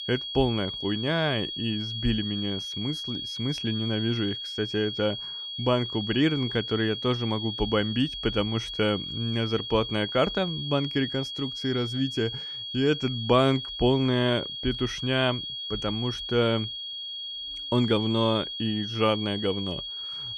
Это полная хуйня, и сбили меня с смысле ненавижу их. Кстати, это... Банку Брирен, который я тоже могу побомбить, потому что у меня зарплатная карта Банки Реконструкции и Развития. И этот банк полная петушня, потому что он говно и жадное говно.